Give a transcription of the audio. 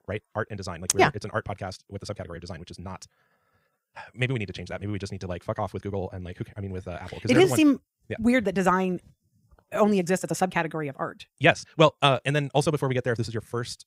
right art and design like we yeah. it's an art podcast with the subcategory of design which is not maybe we need to change that maybe we just need to like fuck off with Google and like who I mean with uh, Apple cuz it does one- seem yeah. weird that design only exists as a subcategory of art yes well uh, and then also before we get there if this is your first